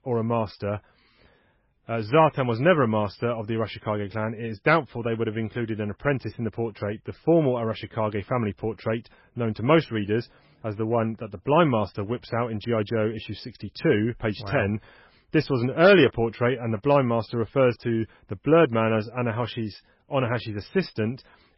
or a master. Uh, Zartan was never a master of the Arashikage clan. It is doubtful they would have included an apprentice in the portrait. The formal Arashikage family portrait known to most readers. As the one that the Blind Master whips out in GI Joe issue sixty-two, page wow. ten, this was an earlier portrait, and the Blind Master refers to the blurred man as Onahashi's assistant